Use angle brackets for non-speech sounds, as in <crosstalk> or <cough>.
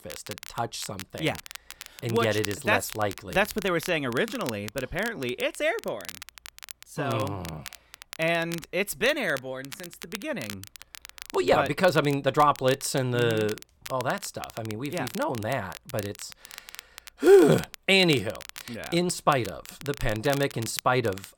to touch something yeah. and Which, yet it is less likely. That's what they were saying originally, but apparently it's airborne. So um. And it's been airborne since the beginning. Well yeah but... because I mean the droplets and the mm-hmm. all that stuff. I mean we've, yeah. we've known that, but it's <sighs> anywho yeah. in spite of the pandemic in spite of